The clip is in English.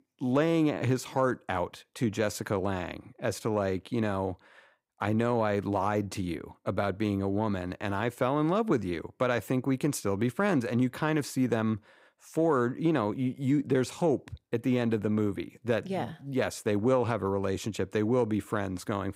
laying his heart out to jessica lang as to like you know i know i lied to you about being a woman and i fell in love with you but i think we can still be friends and you kind of see them forward, you know you, you, there's hope at the end of the movie that yeah. yes they will have a relationship they will be friends going